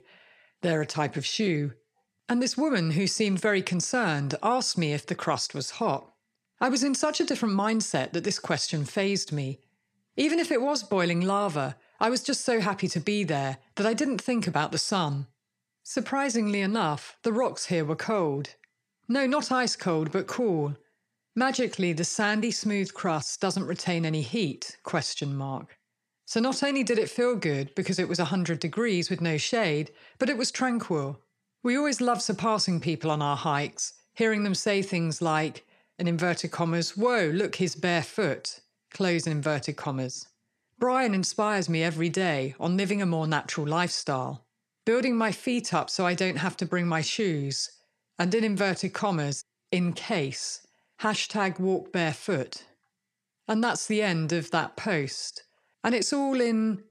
They're a type of shoe. And this woman who seemed very concerned asked me if the crust was hot i was in such a different mindset that this question phased me even if it was boiling lava i was just so happy to be there that i didn't think about the sun surprisingly enough the rocks here were cold no not ice cold but cool magically the sandy smooth crust doesn't retain any heat question mark so not only did it feel good because it was 100 degrees with no shade but it was tranquil we always love surpassing people on our hikes hearing them say things like in inverted commas, whoa, look, he's barefoot. Close in inverted commas. Brian inspires me every day on living a more natural lifestyle, building my feet up so I don't have to bring my shoes. And in inverted commas, in case, hashtag walk barefoot. And that's the end of that post. And it's all in